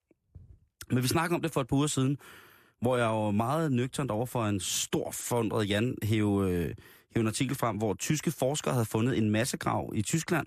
Men vi snakker om det for et par uger siden, hvor jeg jo meget nøgternt over for en stor fundet Jan hev, hev en artikel frem, hvor tyske forskere havde fundet en masse grav i